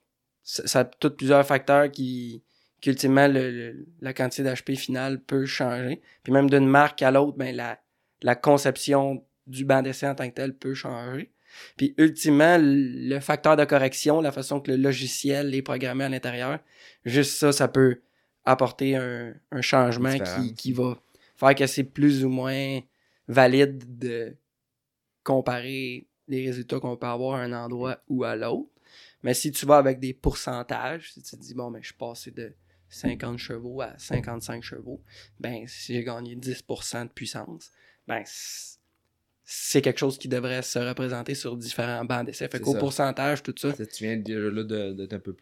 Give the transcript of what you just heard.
Ça, ça a toutes plusieurs facteurs qui, qu'ultimement, le, la quantité d'HP finale peut changer. Puis même d'une marque à l'autre, ben la, la conception du banc d'essai en tant que tel peut changer. Puis, ultimement, le facteur de correction, la façon que le logiciel est programmé à l'intérieur, juste ça, ça peut apporter un, un changement qui, qui va. Faire que c'est plus ou moins valide de comparer les résultats qu'on peut avoir à un endroit ou à l'autre. Mais si tu vas avec des pourcentages, si tu te dis, bon, ben, je suis passé de 50 chevaux à 55 chevaux, ben, si j'ai gagné 10 de puissance, ben, c'est quelque chose qui devrait se représenter sur différents bancs d'essai Fait c'est qu'au ça. pourcentage, tout ça... ça tu viens de là d'être un peu